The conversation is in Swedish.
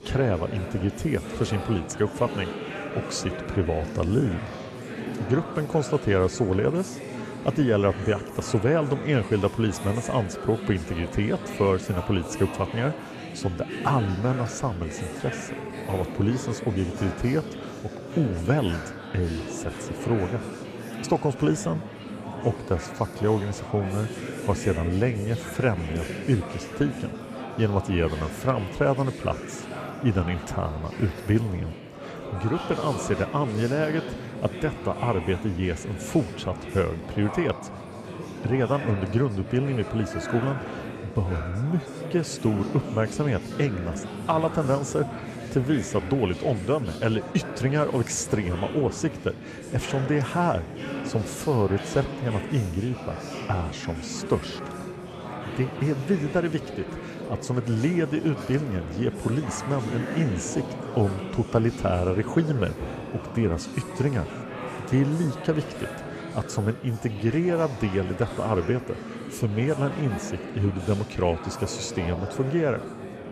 kräva integritet för sin politiska uppfattning och sitt privata liv. Gruppen konstaterar således att det gäller att beakta såväl de enskilda polismännens anspråk på integritet för sina politiska uppfattningar som det allmänna samhällsintresset av att polisens objektivitet och oväld ej sätts i fråga. Stockholmspolisen och dess fackliga organisationer har sedan länge främjat yrkesetiken genom att ge den en framträdande plats i den interna utbildningen Gruppen anser det angeläget att detta arbete ges en fortsatt hög prioritet. Redan under grundutbildningen vid Polishögskolan bör mycket stor uppmärksamhet ägnas alla tendenser till visa dåligt omdöme eller yttringar av extrema åsikter, eftersom det är här som förutsättningen att ingripa är som störst. Det är vidare viktigt att som ett led i utbildningen ge polismän en insikt om totalitära regimer och deras yttringar. Det är lika viktigt att som en integrerad del i detta arbete förmedla en insikt i hur det demokratiska systemet fungerar.